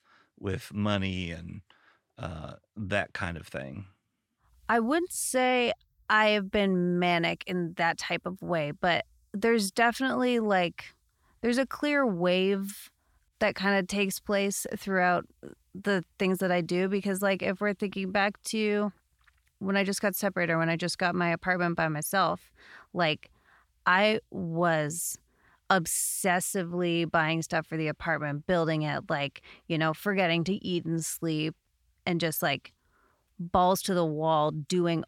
with money and uh, that kind of thing? I wouldn't say I have been manic in that type of way, but there's definitely like, there's a clear wave that kind of takes place throughout the things that I do. Because, like, if we're thinking back to when I just got separated or when I just got my apartment by myself, like, I was obsessively buying stuff for the apartment building it like you know forgetting to eat and sleep and just like balls to the wall doing